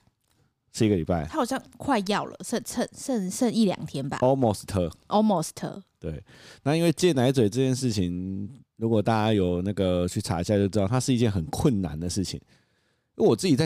，是一个礼拜。他好像快要了，剩剩剩剩一两天吧。Almost，almost。对，那因为戒奶嘴这件事情，如果大家有那个去查一下，就知道它是一件很困难的事情。因为我自己